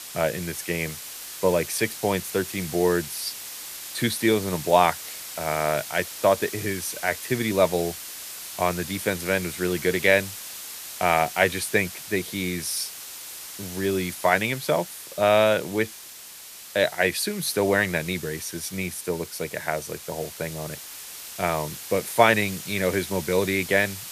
uh in this game. But like six points, thirteen boards, two steals, and a block. Uh, I thought that his activity level on the defensive end was really good again. Uh, I just think that he's really finding himself. Uh, with I assume still wearing that knee brace. His knee still looks like it has like the whole thing on it. Um, but finding, you know, his mobility again